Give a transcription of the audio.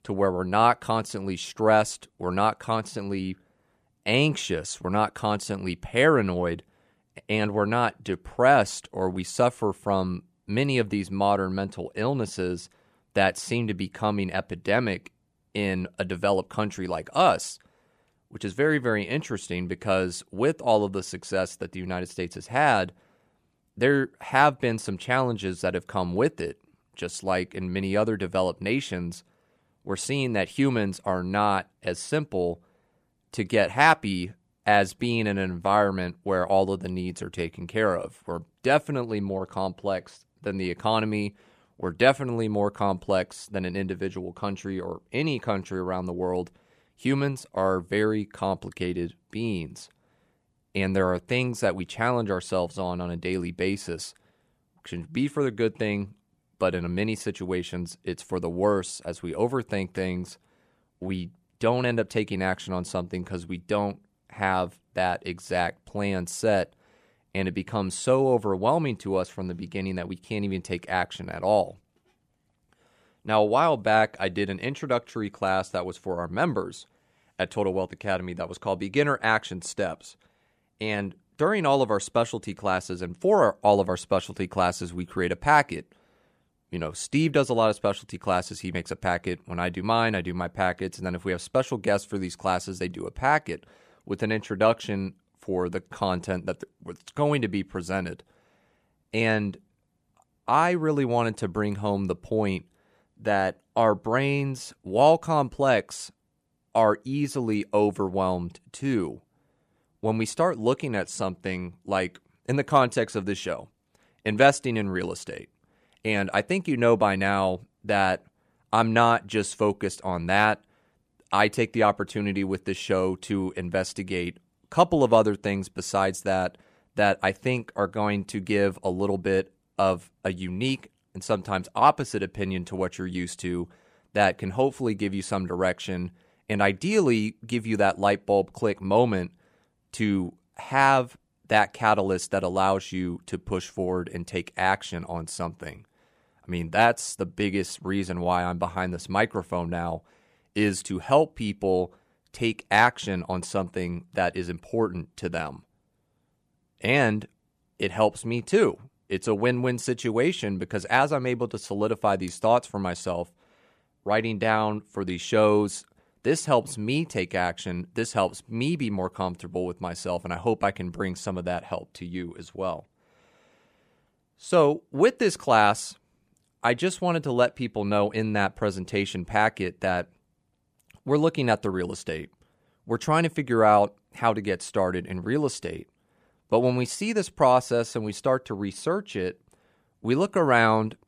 to where we're not constantly stressed, we're not constantly anxious, we're not constantly paranoid, and we're not depressed, or we suffer from many of these modern mental illnesses that seem to be coming epidemic in a developed country like us, which is very, very interesting because with all of the success that the United States has had, there have been some challenges that have come with it, just like in many other developed nations. We're seeing that humans are not as simple to get happy as being in an environment where all of the needs are taken care of. We're definitely more complex than the economy. We're definitely more complex than an individual country or any country around the world. Humans are very complicated beings. And there are things that we challenge ourselves on on a daily basis, which can be for the good thing. But in a many situations, it's for the worse. As we overthink things, we don't end up taking action on something because we don't have that exact plan set. And it becomes so overwhelming to us from the beginning that we can't even take action at all. Now, a while back, I did an introductory class that was for our members at Total Wealth Academy that was called Beginner Action Steps. And during all of our specialty classes and for our, all of our specialty classes, we create a packet. You know, Steve does a lot of specialty classes. He makes a packet. When I do mine, I do my packets. And then if we have special guests for these classes, they do a packet with an introduction for the content that's going to be presented. And I really wanted to bring home the point that our brains, while complex, are easily overwhelmed too. When we start looking at something like, in the context of this show, investing in real estate. And I think you know by now that I'm not just focused on that. I take the opportunity with this show to investigate a couple of other things besides that, that I think are going to give a little bit of a unique and sometimes opposite opinion to what you're used to, that can hopefully give you some direction and ideally give you that light bulb click moment to have that catalyst that allows you to push forward and take action on something. I mean, that's the biggest reason why I'm behind this microphone now is to help people take action on something that is important to them. And it helps me too. It's a win win situation because as I'm able to solidify these thoughts for myself, writing down for these shows, this helps me take action. This helps me be more comfortable with myself. And I hope I can bring some of that help to you as well. So, with this class, I just wanted to let people know in that presentation packet that we're looking at the real estate. We're trying to figure out how to get started in real estate. But when we see this process and we start to research it, we look around